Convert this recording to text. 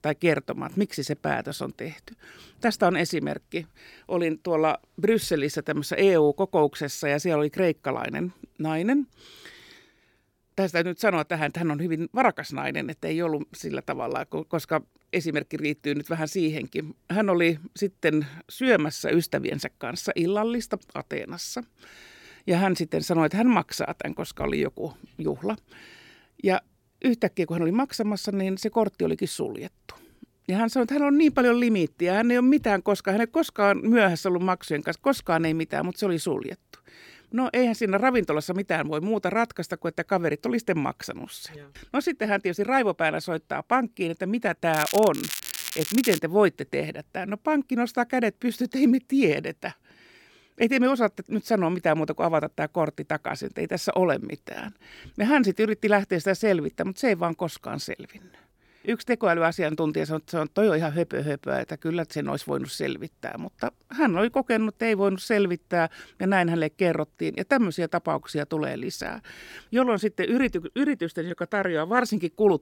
tai kertomaan, että miksi se päätös on tehty. Tästä on esimerkki. Olin tuolla Brysselissä tämmöisessä EU-kokouksessa, ja siellä oli kreikkalainen nainen. Tästä täytyy nyt sanoa tähän, että hän on hyvin varakas nainen, että ei ollut sillä tavalla, koska esimerkki riittyy nyt vähän siihenkin. Hän oli sitten syömässä ystäviensä kanssa illallista Ateenassa ja hän sitten sanoi, että hän maksaa tämän, koska oli joku juhla. Ja yhtäkkiä kun hän oli maksamassa, niin se kortti olikin suljettu. Ja hän sanoi, että hän on niin paljon limittiä, hän ei ole mitään koskaan, hän ei koskaan myöhässä ollut maksujen kanssa, koskaan ei mitään, mutta se oli suljettu. No eihän siinä ravintolassa mitään voi muuta ratkaista kuin että kaverit olisi maksanut sen. Ja. No sitten hän tietysti raivopäällä soittaa pankkiin, että mitä tämä on, että miten te voitte tehdä tämä. No pankki nostaa kädet pystyt, ei me tiedetä. Ei te me osaa nyt sanoa mitään muuta kuin avata tämä kortti takaisin, että ei tässä ole mitään. Me hän sitten yritti lähteä sitä selvittämään, mutta se ei vaan koskaan selvinnyt. Yksi tekoälyasiantuntija sanoi, että se on toi ihan höpöä, höpö, että kyllä sen olisi voinut selvittää, mutta hän oli kokenut, että ei voinut selvittää, ja näin hänelle kerrottiin. Ja tämmöisiä tapauksia tulee lisää, jolloin sitten yritysten, joka tarjoaa varsinkin